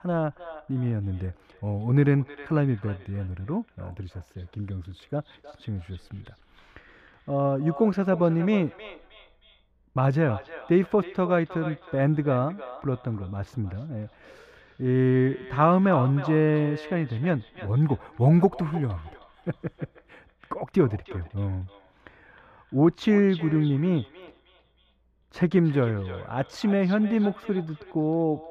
님이었는데 어, 오늘은 칼라미드의 노래로 어, 들으셨어요. 김경수 씨가 신청해 주셨습니다. 어, 6044번 님이 맞아요. 데이 포스터가 있던 밴드가 불렀던 거 맞습니다. 예. 이, 다음에 언제 시간이 되면 원곡, 원곡도 훌륭합니다 꼭 띄워드릴게요 어. 5796님이 책임져요 아침에 현디 목소리 듣고